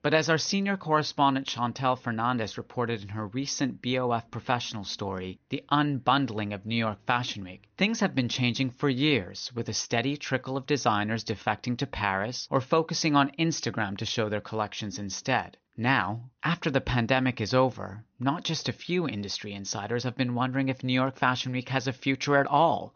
But as our senior correspondent Chantelle Fernandez reported in her recent BOF professional story, The Unbundling of New York Fashion Week, things have been changing for years with a steady trickle of designers defecting to Paris or focusing on Instagram to show their collections instead. Now, after the pandemic is over, not just a few industry insiders have been wondering if New York Fashion Week has a future at all,